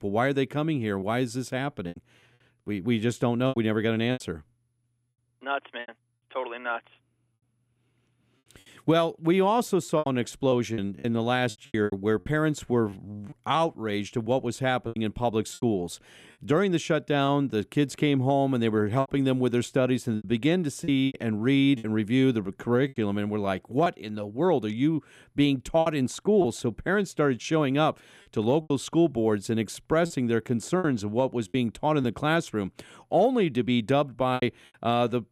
why are they coming here? why is this happening? we, we just don't know. we never got an answer. nuts, man. totally nuts. Well, we also saw an explosion in the last year, where parents were outraged at what was happening in public schools. During the shutdown, the kids came home and they were helping them with their studies and to begin to see and read and review the curriculum, and were like, "What in the world are you being taught in school?" So parents started showing up to local school boards and expressing their concerns of what was being taught in the classroom, only to be dubbed by uh, the